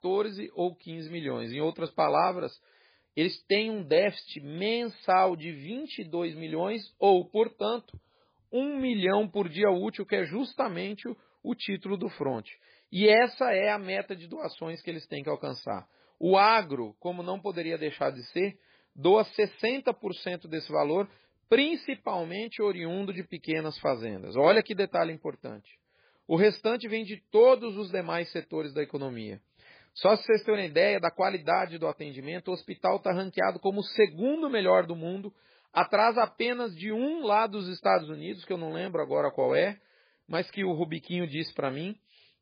ou 15 milhões. Em outras palavras, eles têm um déficit mensal de 22 milhões ou, portanto, 1 milhão por dia útil, que é justamente o, o título do fronte. E essa é a meta de doações que eles têm que alcançar. O agro, como não poderia deixar de ser, doa 60% desse valor, principalmente oriundo de pequenas fazendas. Olha que detalhe importante. O restante vem de todos os demais setores da economia. Só se vocês terem uma ideia da qualidade do atendimento, o hospital está ranqueado como o segundo melhor do mundo, atrás apenas de um lá dos Estados Unidos, que eu não lembro agora qual é, mas que o Rubiquinho disse para mim.